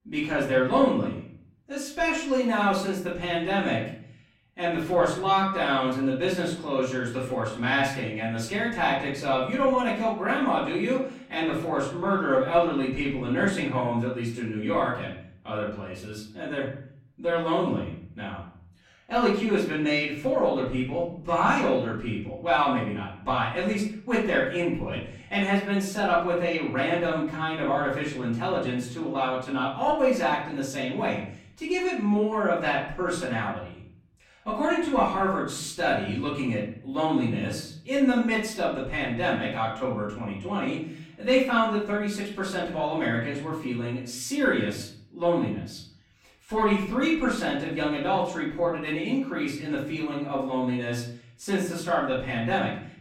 because they're lonely, especially now since the pandemic and the forced lockdowns and the business closures, the forced masking and the scare tactics of you don't want to kill grandma, do you? And the forced murder of elderly people in nursing homes at least in New York and other places. They're they're lonely now. LEQ has been made for older people by older people. Well, maybe not by, at least with their input, and has been set up with a random kind of artificial intelligence to allow it to not always act in the same way, to give it more of that personality. According to a Harvard study looking at loneliness in the midst of the pandemic, October 2020, they found that 36% of all Americans were feeling serious loneliness. 43% of young adults reported an increase in the feeling of loneliness since the start of the pandemic.